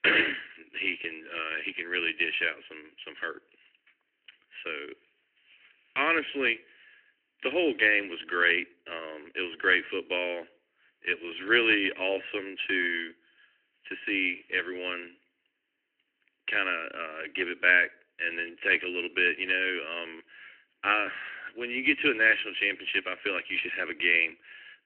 he can uh, he can really dish out some some hurt. So honestly. The whole game was great. Um, it was great football. It was really awesome to to see everyone kind of uh, give it back and then take a little bit. You know, um, I when you get to a national championship, I feel like you should have a game